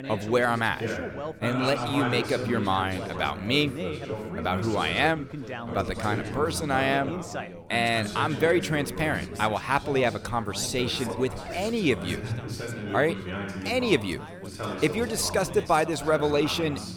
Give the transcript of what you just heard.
of where I'm at and let you make up your mind about me, about who I am, about the kind of person I am, and I'm very transparent. I will happily have a conversation with any of you. All right? Any of you, if you're disgusted by this revelation,